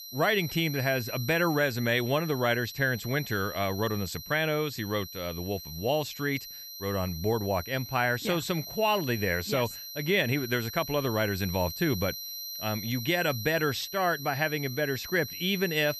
writing team that has a better resume. One of the writers, Terrence Winter, uh, wrote on The Sopranos, he wrote uh, The Wolf of Wall Street, wrote on Boardwalk Empire, so yeah. some quality there. So yes. again, he there's a couple other writers involved too, but. Um, you get a better start by having a better script, even if